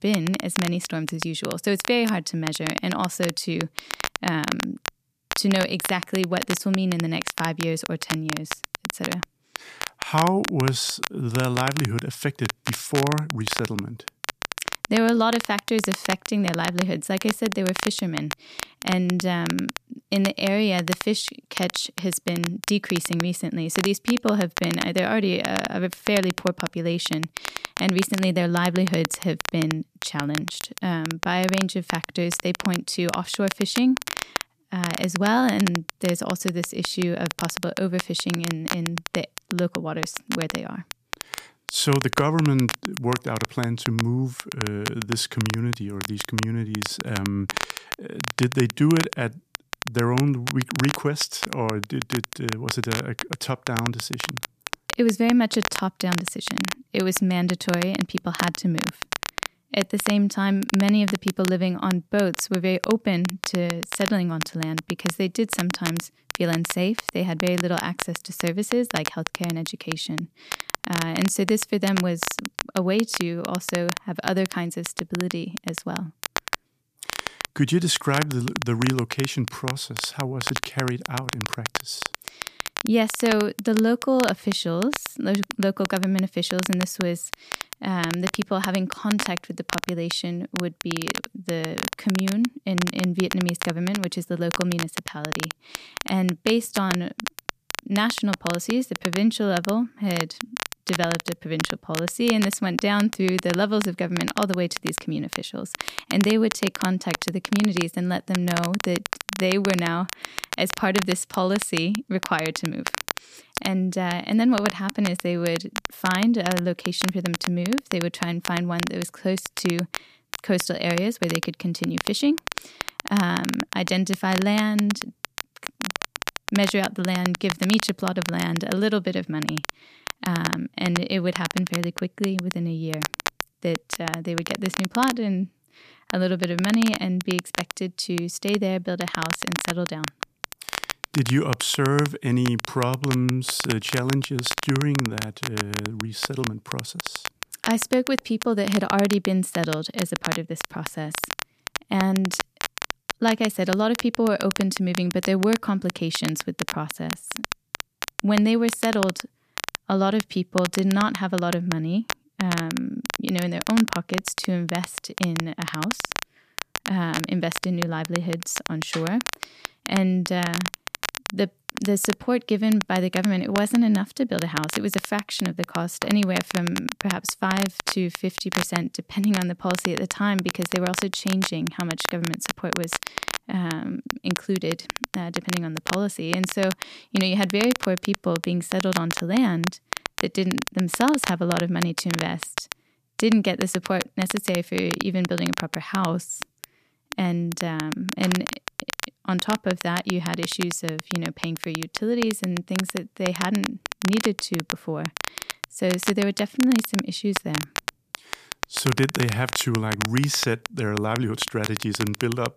been as many storms as usual so it's very hard to measure and also to um, to know exactly what this will mean in the next five years or ten years etc. how was the livelihood affected before resettlement. There were a lot of factors affecting their livelihoods. Like I said, they were fishermen. And um, in the area, the fish catch has been decreasing recently. So these people have been, they're already uh, of a fairly poor population. And recently, their livelihoods have been challenged um, by a range of factors. They point to offshore fishing uh, as well. And there's also this issue of possible overfishing in, in the local waters where they are. So the government worked out a plan to move uh, this community or these communities. Um, uh, did they do it at their own re- request, or did, did uh, was it a, a top down decision? It was very much a top down decision. It was mandatory, and people had to move. At the same time, many of the people living on boats were very open to settling onto land because they did sometimes feel unsafe. They had very little access to services like healthcare and education. Uh, and so, this for them was a way to also have other kinds of stability as well. Could you describe the, the relocation process? How was it carried out in practice? Yes, yeah, so the local officials, lo- local government officials, and this was um, the people having contact with the population, would be the commune in, in Vietnamese government, which is the local municipality. And based on national policies, the provincial level had. Developed a provincial policy, and this went down through the levels of government all the way to these commune officials. And they would take contact to the communities and let them know that they were now, as part of this policy, required to move. and uh, And then what would happen is they would find a location for them to move. They would try and find one that was close to coastal areas where they could continue fishing. Um, identify land, measure out the land, give them each a plot of land, a little bit of money. Um, and it would happen fairly quickly within a year that uh, they would get this new plot and a little bit of money and be expected to stay there, build a house, and settle down. Did you observe any problems, uh, challenges during that uh, resettlement process? I spoke with people that had already been settled as a part of this process. And like I said, a lot of people were open to moving, but there were complications with the process. When they were settled, a lot of people did not have a lot of money, um, you know, in their own pockets to invest in a house, um, invest in new livelihoods on shore, and uh, the the support given by the government it wasn't enough to build a house it was a fraction of the cost anywhere from perhaps 5 to 50% depending on the policy at the time because they were also changing how much government support was um, included uh, depending on the policy and so you know you had very poor people being settled onto land that didn't themselves have a lot of money to invest didn't get the support necessary for even building a proper house and um, and on top of that, you had issues of you know paying for utilities and things that they hadn't needed to before. So so there were definitely some issues there. So did they have to like reset their livelihood strategies and build up